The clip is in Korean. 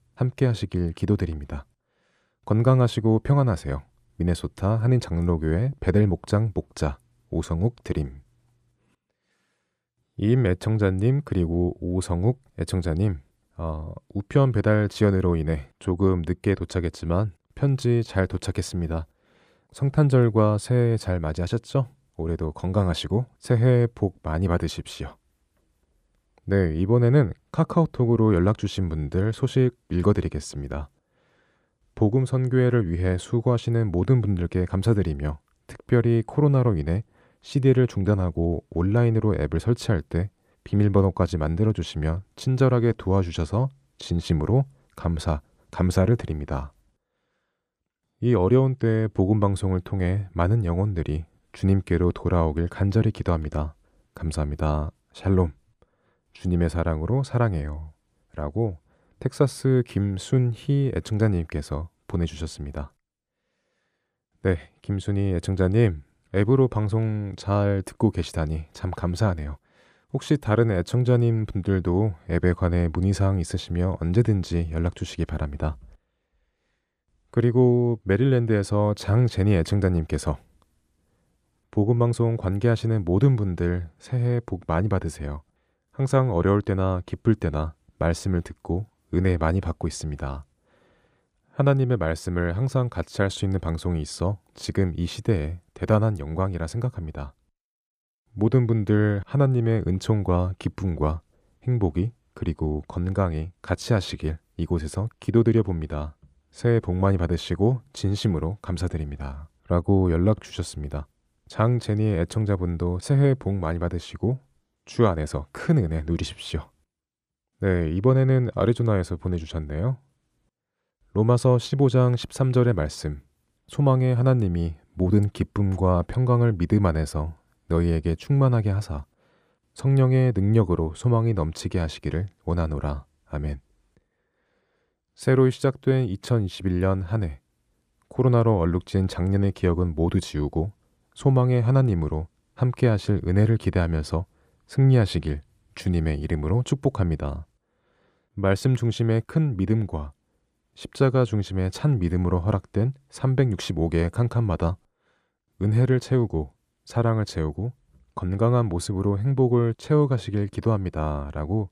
함께하시길 기도드립니다. 건강하시고 평안하세요. 미네소타 한인 장로교회 배달 목장 목자 오성욱 드림 임애청자님 그리고 오성욱 애청자님 어, 우편 배달 지연으로 인해 조금 늦게 도착했지만 편지 잘 도착했습니다. 성탄절과 새해 잘 맞이하셨죠? 올해도 건강하시고 새해 복 많이 받으십시오. 네, 이번에는 카카오톡으로 연락주신 분들 소식 읽어드리겠습니다. 복음 선교회를 위해 수고하시는 모든 분들께 감사드리며 특별히 코로나로 인해 CD를 중단하고 온라인으로 앱을 설치할 때 비밀번호까지 만들어주시며 친절하게 도와주셔서 진심으로 감사, 감사를 드립니다. 이 어려운 때에 복음방송을 통해 많은 영혼들이 주님께로 돌아오길 간절히 기도합니다. 감사합니다. 샬롬. 주님의 사랑으로 사랑해요. 라고 텍사스 김순희 애청자님께서 보내주셨습니다. 네. 김순희 애청자님 앱으로 방송 잘 듣고 계시다니 참 감사하네요. 혹시 다른 애청자님 분들도 앱에 관해 문의사항 있으시며 언제든지 연락 주시기 바랍니다. 그리고 메릴랜드에서 장제니 애칭자님께서 보금방송 관계하시는 모든 분들 새해 복 많이 받으세요. 항상 어려울 때나 기쁠 때나 말씀을 듣고 은혜 많이 받고 있습니다. 하나님의 말씀을 항상 같이 할수 있는 방송이 있어 지금 이 시대에 대단한 영광이라 생각합니다. 모든 분들 하나님의 은총과 기쁨과 행복이 그리고 건강이 같이 하시길 이곳에서 기도드려 봅니다. 새해 복 많이 받으시고 진심으로 감사드립니다.라고 연락 주셨습니다. 장 제니의 애청자 분도 새해 복 많이 받으시고 주 안에서 큰 은혜 누리십시오. 네 이번에는 아리조나에서 보내주셨네요. 로마서 15장 13절의 말씀 소망의 하나님이 모든 기쁨과 평강을 믿음 안에서 너희에게 충만하게 하사 성령의 능력으로 소망이 넘치게 하시기를 원하노라. 아멘. 새로 시작된 2021년 한 해, 코로나로 얼룩진 작년의 기억은 모두 지우고 소망의 하나님으로 함께하실 은혜를 기대하면서 승리하시길 주님의 이름으로 축복합니다. 말씀 중심의 큰 믿음과 십자가 중심의 찬 믿음으로 허락된 365개의 칸칸마다 은혜를 채우고 사랑을 채우고 건강한 모습으로 행복을 채워가시길 기도합니다. 라고